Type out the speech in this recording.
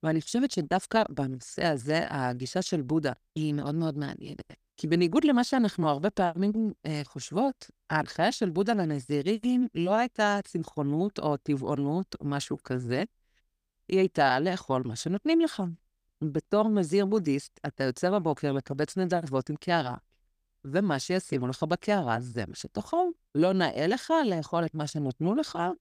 ואני חושבת שדווקא בנושא הזה, הגישה של בודה היא מאוד מאוד מעניינת. כי בניגוד למה שאנחנו הרבה פעמים אה, חושבות, ההנחיה של בודה לנזירים לא הייתה צמחונות או טבעונות או משהו כזה, היא הייתה לאכול מה שנותנים לך. בתור מזיר בודהיסט, אתה יוצא בבוקר לקבץ נדבות עם קערה, ומה שישימו לך בקערה זה מה שתאכול. לא נאה לך לאכול את מה שנותנו לך,